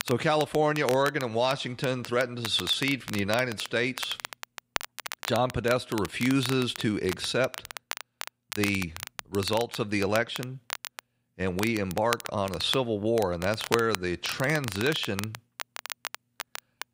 So, California, Oregon, and Washington threaten to secede from the United States. John Podesta refuses to accept the results of the election, and we embark on a civil war. And that's where the transition